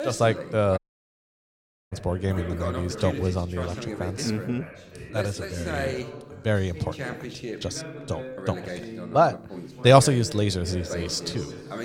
just like the children's board game in the nineties. Don't whiz on the electric fence. Mm-hmm. That is a very, very important fact. Just don't don't lick it. But they also use lasers these days too.